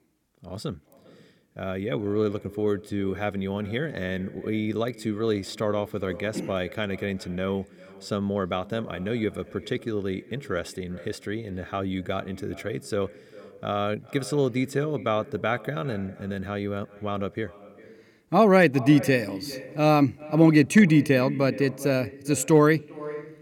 Awesome. Uh, yeah, we're really looking forward to having you on here. And we like to really start off with our guests by kind of getting to know some more about them. I know you have a particularly interesting history in how you got into the trade. So uh, give us a little detail about the background and, and then how you wound up here. All right, the details. Um, I won't get too detailed, but it's, uh, it's a story.